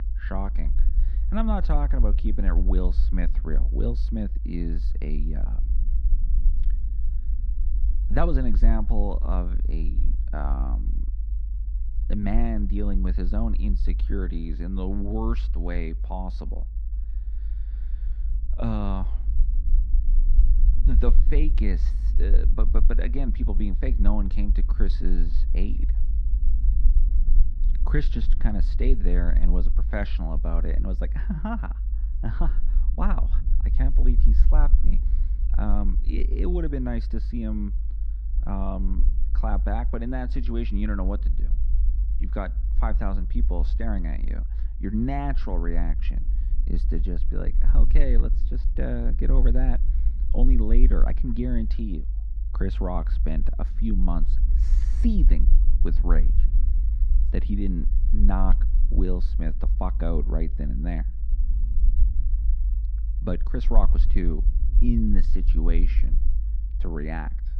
shocking and i'm not talking about keeping it will smith real will smith is a uh, that was an example of a um, a man dealing with his own insecurities in the worst way possible uh the, the fakest uh, but but but again people being fake no one came to chris's aid chris just kind of stayed there and was a professional about it and was like ha ha wow i can't believe he slapped me um it, it would have been nice to see him um clap back but in that situation you don't know what to do you've got 5000 people staring at you your natural reaction is to just be like okay let's just uh, get over that only later i can guarantee you chris rock spent a few months seething with rage that he didn't knock will smith the fuck out right then and there but chris rock was too in the situation to react